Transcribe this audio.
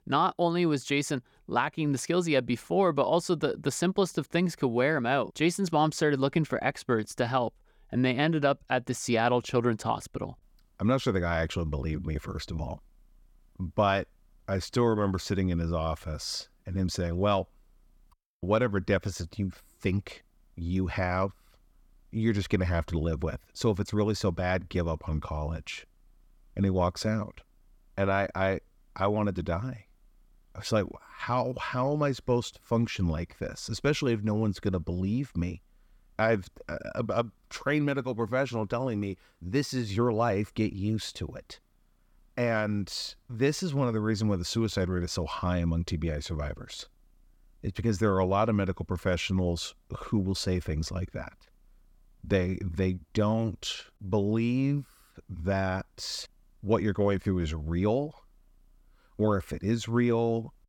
Not only was Jason lacking the skills he had before, but also the, the simplest of things could wear him out. Jason's mom started looking for experts to help and they ended up at the seattle children's hospital. i'm not sure the guy actually believed me first of all but i still remember sitting in his office and him saying well whatever deficit you think you have you're just going to have to live with so if it's really so bad give up on college and he walks out and i i, I wanted to die i was like how how am i supposed to function like this especially if no one's going to believe me i've uh, a, a trained medical professional telling me this is your life get used to it and this is one of the reasons why the suicide rate is so high among tbi survivors it's because there are a lot of medical professionals who will say things like that they they don't believe that what you're going through is real or if it is real